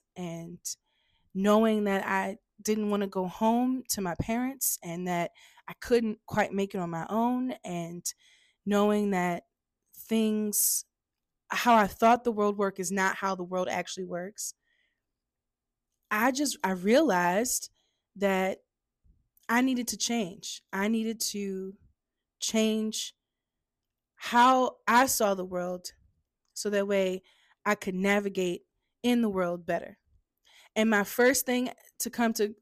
and knowing that I didn't want to go home to my parents and that I couldn't quite make it on my own and knowing that things how I thought the world worked is not how the world actually works. I just I realized that I needed to change. I needed to change how I saw the world so that way I could navigate in the world better. And my first thing to come to,